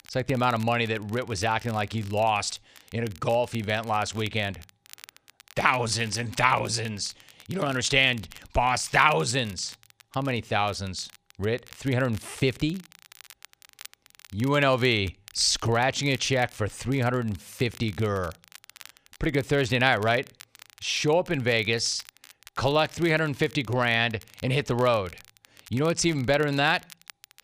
like the amount of money that ritt was acting like he lost in a golf event last weekend thousands and thousands you don't understand boss thousands how many thousands ritt 350 unlv Scratching a check for 350 G. Pretty good Thursday night, right? Show up in Vegas, collect 350 grand and hit the road. You know what's even better than that?